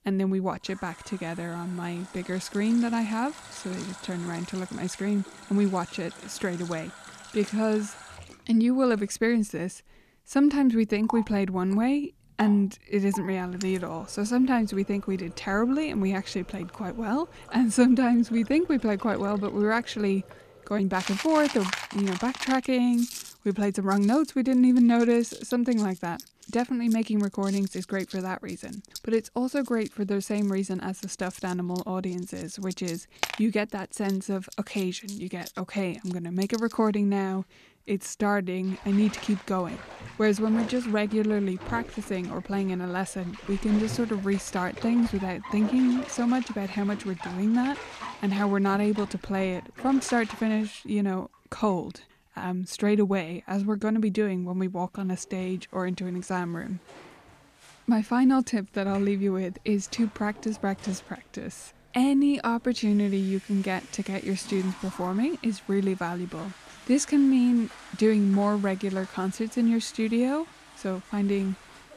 And then we watch it back together on my bigger screen that I have. So they just turn around to look at my screen and we watch it straight away because and you will have experienced this sometimes we think we played one way and it isn't reality at all so sometimes we think we did terribly and we actually played quite well and sometimes we think we played quite well but we were actually going back and forth or you know backtracking we played some wrong notes we didn't even notice something like that definitely making recordings is great for that reason but it's also great for the same reason as the stuffed animal audiences which is you get that sense of occasion you get okay i'm going to make a recording now it's starting, I need to keep going. Whereas when we're just regularly practicing or playing in a lesson, we can just sort of restart things without thinking so much about how much we're doing that and how we're not able to play it from start to finish, you know, cold, um, straight away, as we're going to be doing when we walk on a stage or into an exam room. My final tip that I'll leave you with is to practice, practice, practice. Any opportunity you can get to get your students performing is really valuable. This can mean doing more regular concerts in your studio, so finding